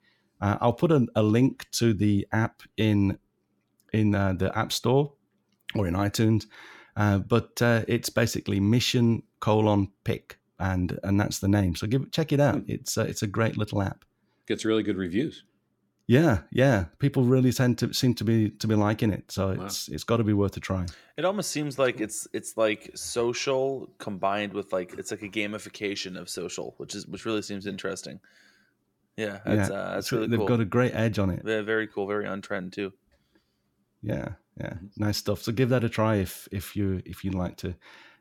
uh, i'll put a, a link to the app in in uh, the app store or in iTunes, uh, but uh, it's basically mission colon pick, and and that's the name. So give, check it out; it's a, it's a great little app. Gets really good reviews. Yeah, yeah. People really tend to seem to be to be liking it, so wow. it's it's got to be worth a try. It almost seems like it's it's like social combined with like it's like a gamification of social, which is which really seems interesting. Yeah, that's, yeah. Uh, that's so really. They've cool. They've got a great edge on it. They're very cool. Very on trend too. Yeah. Yeah, nice stuff. So give that a try if, if, you, if you'd like to.